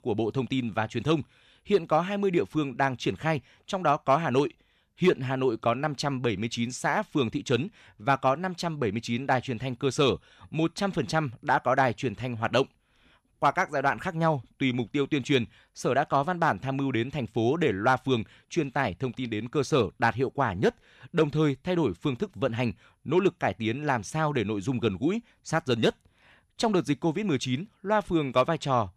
của Bộ Thông tin và Truyền thông. Hiện có 20 địa phương đang triển khai, trong đó có Hà Nội. Hiện Hà Nội có 579 xã phường thị trấn và có 579 đài truyền thanh cơ sở, 100% đã có đài truyền thanh hoạt động. Qua các giai đoạn khác nhau, tùy mục tiêu tuyên truyền, sở đã có văn bản tham mưu đến thành phố để loa phường truyền tải thông tin đến cơ sở đạt hiệu quả nhất, đồng thời thay đổi phương thức vận hành, nỗ lực cải tiến làm sao để nội dung gần gũi, sát dân nhất. Trong đợt dịch Covid-19, loa phường có vai trò